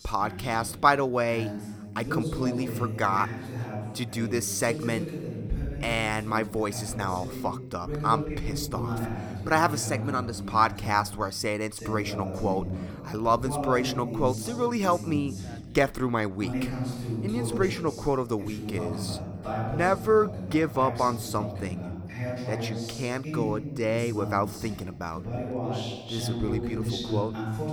podcast. By the way, I completely forgot to do this segment, and my voice is now all fucked up. I'm pissed off. But I have a segment on this podcast where I say an inspirational quote. I love inspirational quotes. They really help me get through my week. And the inspirational quote of the week is never give up on something that you can't go a day without thinking about. This is a really beautiful quote.